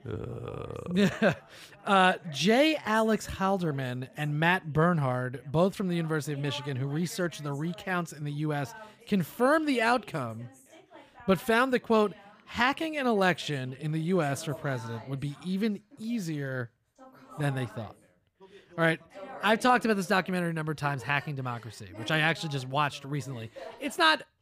Uh, uh Jay Alex Halderman and Matt Bernhard, both from the University of Michigan, who researched the recounts in the US, confirmed the outcome, but found the quote, hacking an election in the US for president would be even easier than they thought. All right. I've talked about this documentary a number of times, Hacking Democracy, which I actually just watched recently. It's not